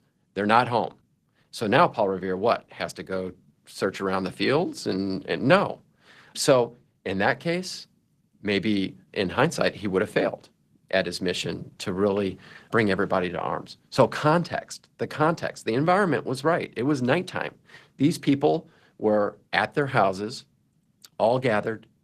they're not home. so now paul revere, what has to go? Search around the fields and, and no. So, in that case, maybe in hindsight, he would have failed at his mission to really bring everybody to arms. So, context the context, the environment was right. It was nighttime. These people were at their houses, all gathered